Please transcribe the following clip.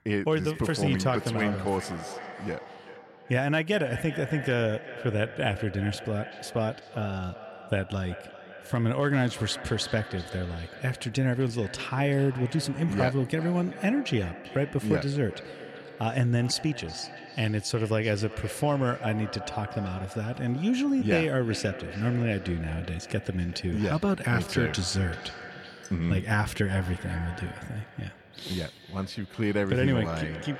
yeah. Or the first thing you talk between them out courses. of. Yeah, yeah, and I get it. I think I think uh, for that after dinner spot spot uh, that like from an organised perspective, they're like after dinner, everyone's a little tired. We'll do some improv. Yeah. We'll get everyone energy up right before yeah. dessert. Yeah. Uh, and then speeches. And it's sort of like, as a performer, I need to talk them out of that. And usually yeah. they are receptive. Normally I do nowadays get them into yeah. how about after right, dessert? Mm-hmm. Like, after everything, we'll do a thing. Yeah. Yeah, once you've cleared everything away. anyway, keep, keep,